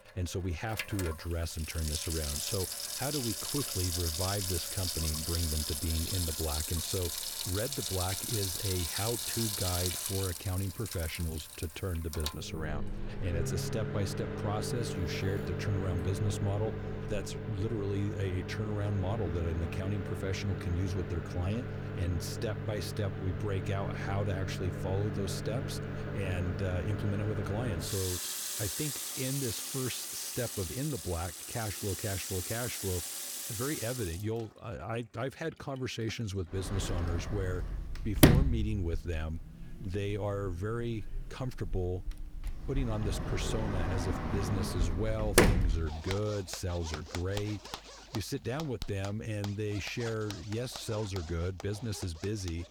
and so we have to address and turn this around so how do we quickly revive this company and bring them to being in the black and so red to black is a how to guide for accounting professionals to turn the business around and it's a step by step process you shared the turnaround business model that's literally a turnaround model that an accounting professional can use with their client and step by step we break out how to actually follow those steps and uh, implement it with a client so i think in this first step of in the black cash flow cash flow cash flow very evident you'll i i've had conversations with business owners where before meeting with them they are very comfortable Putting on this persona as if business is well, things are good, sales are great. You sit down with them and they share yes, sales are good, business is busy,